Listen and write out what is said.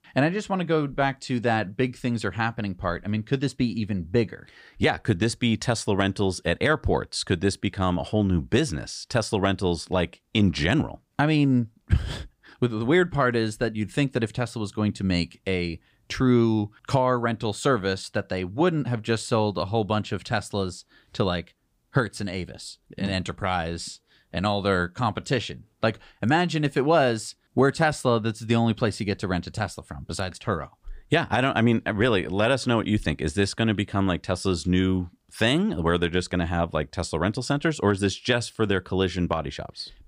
And I just want to go back to that big things are happening part. I mean, could this be even bigger? Yeah. Could this be Tesla rentals at airports? Could this become a whole new business? Tesla rentals, like in general? I mean, the weird part is that you'd think that if Tesla was going to make a True car rental service that they wouldn't have just sold a whole bunch of Teslas to like Hertz and Avis and Enterprise and all their competition. Like, imagine if it was where Tesla that's the only place you get to rent a Tesla from besides Turo. Yeah. I don't, I mean, really, let us know what you think. Is this going to become like Tesla's new thing where they're just going to have like Tesla rental centers or is this just for their collision body shops?